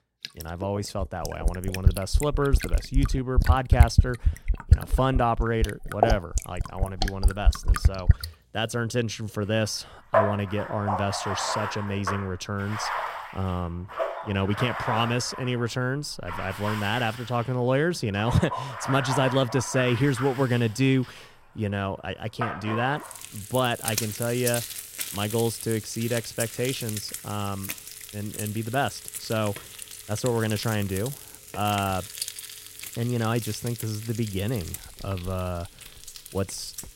You know, I've always felt that way. I want to be one of the best flippers, the best YouTuber, podcaster, you know, fund operator, whatever. Like I want to be one of the best. And so that's our intention for this. I want to get our investors such amazing returns. Um, you know, we can't promise any returns. I've, I've learned that after talking to the lawyers, you know, as much as I'd love to say, here's what we're going to do. You know, I, I can't do that, but I can tell you my goal is to exceed expectations um, and, and be the best. So, that's what we're going to try and do. Uh, and, you know, I just think this is the beginning of uh, what's,